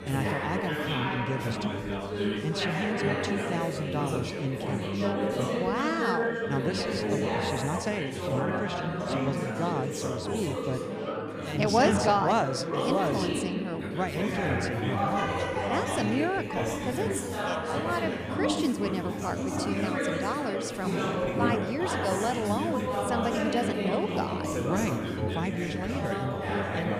and I thought, I got to come and give this to you. And she hands me $2,000 in cash. Wow. Now, this is, a. she's not saved. She's not a Christian. So it wasn't God, so to speak, but in it, a was sense, it was God it influencing was, her. Right, influencing her heart that's a um, miracle because it's it, a lot of christians would never part with $2000 from five years ago let alone somebody who doesn't know god right and five years later and and